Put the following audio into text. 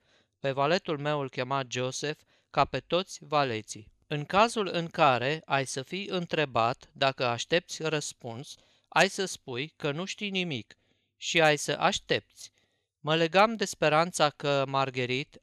Pe valetul meu îl chema Joseph ca pe toți valeții. În cazul în care ai să fii întrebat dacă aștepți răspuns, ai să spui că nu știi nimic și ai să aștepți. Mă legam de speranța că Margherit